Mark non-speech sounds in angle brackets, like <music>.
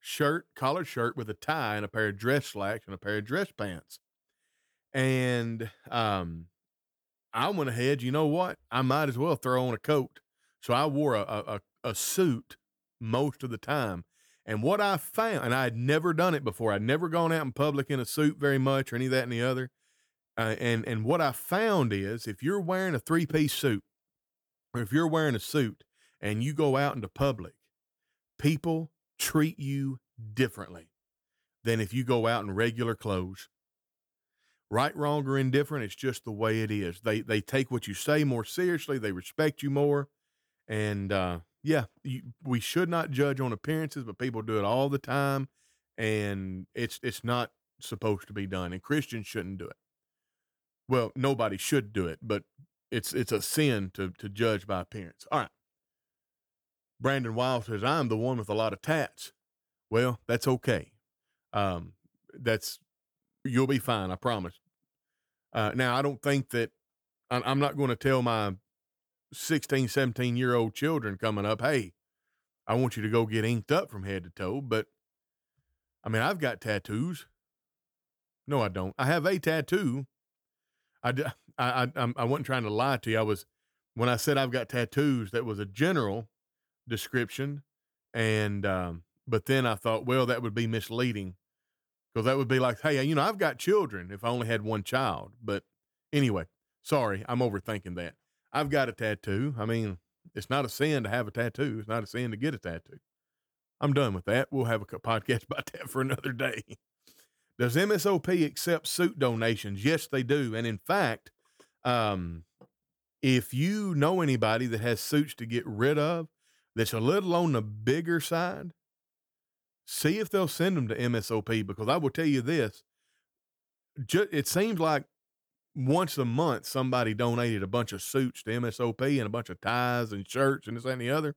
shirt, collar shirt with a tie and a pair of dress slacks and a pair of dress pants. And um, I went ahead, you know what? I might as well throw on a coat. So I wore a, a, a suit most of the time. And what I found, and I had never done it before, I'd never gone out in public in a suit very much or any of that and the other. Uh, and, And what I found is if you're wearing a three piece suit, or if you're wearing a suit and you go out into public, people treat you differently than if you go out in regular clothes right, wrong, or indifferent. It's just the way it is. They, they take what you say more seriously. They respect you more. And, uh, yeah, you, we should not judge on appearances, but people do it all the time and it's, it's not supposed to be done. And Christians shouldn't do it. Well, nobody should do it, but it's, it's a sin to, to judge by appearance. All right. Brandon Wild says, I'm the one with a lot of tats. Well, that's okay. Um, that's, You'll be fine, I promise. Uh, now, I don't think that I'm not going to tell my 16, 17 year old children coming up, hey, I want you to go get inked up from head to toe. But I mean, I've got tattoos. No, I don't. I have a tattoo. I, I, I, I wasn't trying to lie to you. I was, when I said I've got tattoos, that was a general description. And, um, but then I thought, well, that would be misleading. So that would be like, Hey, you know, I've got children if I only had one child, but anyway, sorry, I'm overthinking that I've got a tattoo. I mean, it's not a sin to have a tattoo. It's not a sin to get a tattoo. I'm done with that. We'll have a podcast about that for another day. <laughs> Does MSOP accept suit donations? Yes, they do. And in fact, um, if you know anybody that has suits to get rid of, that's a little on the bigger side. See if they'll send them to MSOP because I will tell you this. It seems like once a month somebody donated a bunch of suits to MSOP and a bunch of ties and shirts and this and the other.